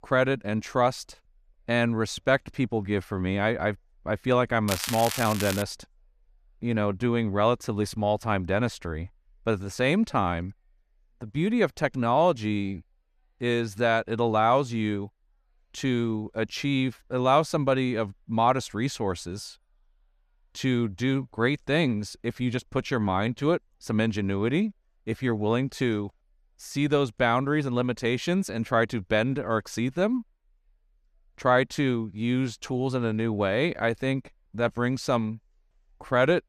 credit and trust and respect people give for me I I, I feel like I'm a small town dentist you know doing relatively small time dentistry but at the same time the beauty of technology is that it allows you to achieve allow somebody of modest resources to do great things if you just put your mind to it some ingenuity if you're willing to see those boundaries and limitations and try to bend or exceed them try to use tools in a new way i think that brings some credit